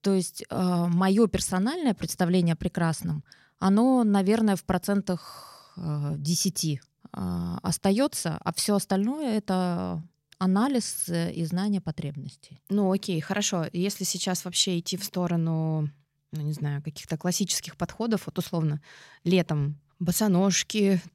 То есть мое персональное представление о прекрасном, оно, наверное, в процентах 10 остается, а все остальное это анализ и знание потребностей. Ну, окей, хорошо. Если сейчас вообще идти в сторону, ну не знаю, каких-то классических подходов, вот условно летом босоножки,